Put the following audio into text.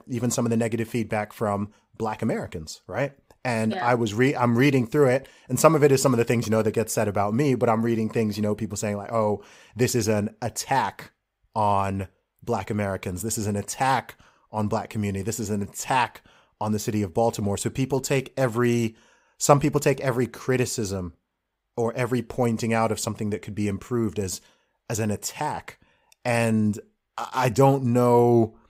Even some of the negative feedback from Black Americans, right? and yeah. i was re i'm reading through it and some of it is some of the things you know that gets said about me but i'm reading things you know people saying like oh this is an attack on black americans this is an attack on black community this is an attack on the city of baltimore so people take every some people take every criticism or every pointing out of something that could be improved as as an attack and i don't know